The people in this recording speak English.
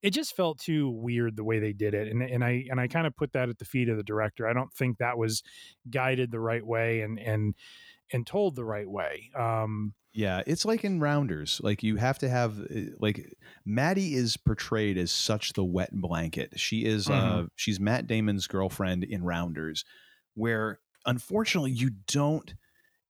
it just felt too weird the way they did it and and I and I kind of put that at the feet of the director I don't think that was guided the right way and and and told the right way um yeah, it's like in Rounders. Like you have to have like Maddie is portrayed as such the wet blanket. She is mm-hmm. uh she's Matt Damon's girlfriend in Rounders where unfortunately you don't